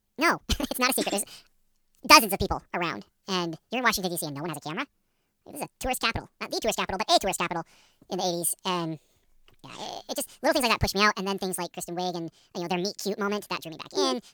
no, it's not a secret. There's dozens of people around and you're in Washington, DC and no one has a camera. This is a tourist capital, not the tourist capital, but a tourist capital in the eighties. And yeah, it, it just little things like that pushed me out. And then things like Kristen wig and, you know, their meet cute moment that drew me back in